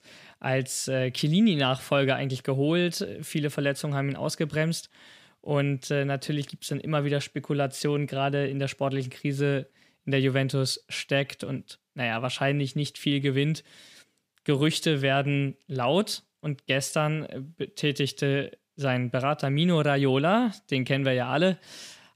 als kilini äh, nachfolger eigentlich geholt. Äh, viele Verletzungen haben ihn ausgebremst. Und äh, natürlich gibt es dann immer wieder Spekulationen, gerade in der sportlichen Krise, in der Juventus steckt und naja, wahrscheinlich nicht viel gewinnt. Gerüchte werden laut. Und gestern betätigte sein Berater Mino Raiola, den kennen wir ja alle,